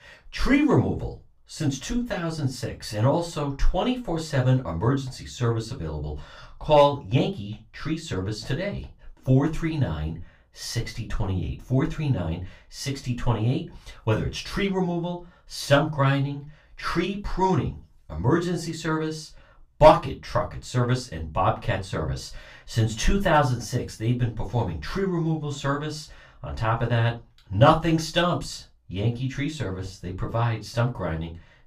Tree removal since 2006 and also 24-7 emergency service available. Call Yankee Tree Service today, 439-6028, 439-6028. Whether it's tree removal, stump grinding, tree pruning. Emergency service, bucket truck service, and bobcat service. Since 2006, they've been performing tree removal service. On top of that, nothing stumps. Yankee Tree Service, they provide stump grinding.